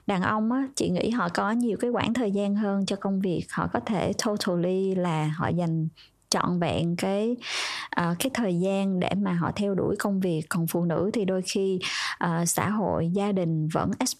đàn ông á, chị nghĩ họ có nhiều cái quãng thời gian hơn cho công việc họ có thể totally là họ dành trọn vẹn cái uh, cái thời gian để mà họ theo đuổi công việc còn phụ nữ thì đôi khi uh, xã hội gia đình vẫn